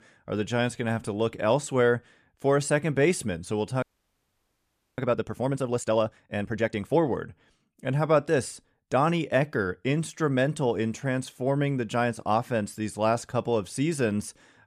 Are the Giants going to have to look elsewhere for a second baseman? So we'll talk about the performance of LaStella and projecting forward. And how about this? Donnie Ecker, instrumental in transforming the Giants' offense these last couple of seasons,